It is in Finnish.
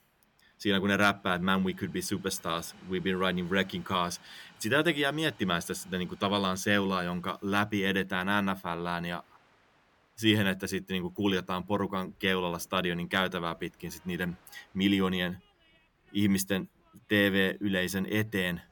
Siinä kun ne räppää, että man, we could be superstars, we've been riding wrecking cars. Et sitä jotenkin jää miettimään sitä, sitä niin kuin tavallaan seulaa, jonka läpi edetään NFLään ja siihen, että sitten niin kuin kuljetaan porukan keulalla stadionin käytävää pitkin sit niiden miljoonien ihmisten TV-yleisen eteen,